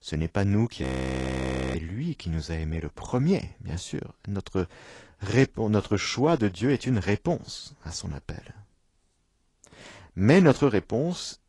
ce n'est pas nous qui c'est Lui qui nous a aimé le premier, bien sûr. Notre, notre choix de Dieu est une réponse à son appel. Mais notre réponse,